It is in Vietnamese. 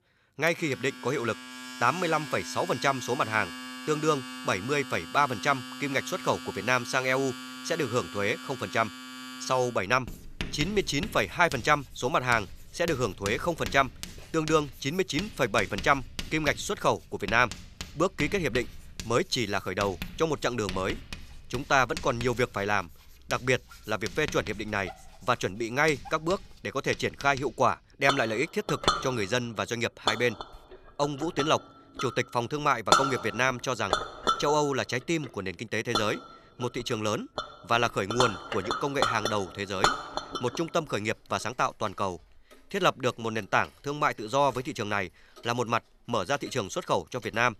ngay khi hiệp định có hiệu lực, 85,6% số mặt hàng, tương đương 70,3% kim ngạch xuất khẩu của Việt Nam sang EU sẽ được hưởng thuế 0%. Sau 7 năm, 99,2% số mặt hàng sẽ được hưởng thuế 0%, tương đương 99,7% kim ngạch xuất khẩu của Việt Nam. Bước ký kết hiệp định mới chỉ là khởi đầu cho một chặng đường mới chúng ta vẫn còn nhiều việc phải làm, đặc biệt là việc phê chuẩn hiệp định này và chuẩn bị ngay các bước để có thể triển khai hiệu quả, đem lại lợi ích thiết thực cho người dân và doanh nghiệp hai bên. Ông Vũ Tiến Lộc, Chủ tịch Phòng Thương mại và Công nghiệp Việt Nam cho rằng, châu Âu là trái tim của nền kinh tế thế giới, một thị trường lớn và là khởi nguồn của những công nghệ hàng đầu thế giới, một trung tâm khởi nghiệp và sáng tạo toàn cầu. Thiết lập được một nền tảng thương mại tự do với thị trường này là một mặt mở ra thị trường xuất khẩu cho Việt Nam.